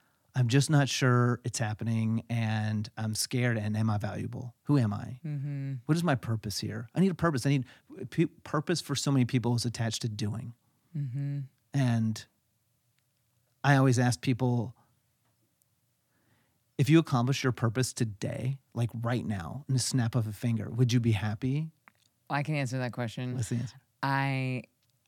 i'm just not sure it's happening and i'm scared and am i valuable who am i mm-hmm. what is my purpose here i need a purpose i need p- purpose for so many people is attached to doing mm-hmm. and i always ask people if you accomplished your purpose today, like right now, in a snap of a finger, would you be happy? Well, I can answer that question. What's the answer? I